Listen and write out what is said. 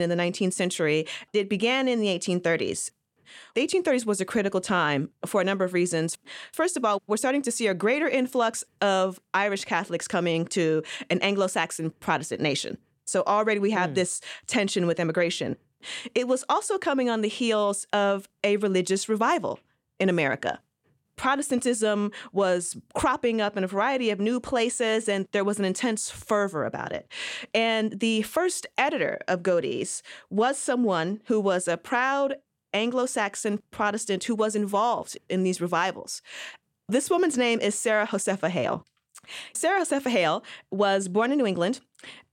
in the 19th century. It began in the 1830s. The 1830s was a critical time for a number of reasons. First of all, we're starting to see a greater influx of Irish Catholics coming to an Anglo Saxon Protestant nation. So already we have mm. this tension with immigration. It was also coming on the heels of a religious revival in America. Protestantism was cropping up in a variety of new places and there was an intense fervor about it. And the first editor of Godies was someone who was a proud Anglo-Saxon Protestant who was involved in these revivals. This woman's name is Sarah Josepha Hale. Sarah Sephahale was born in New England,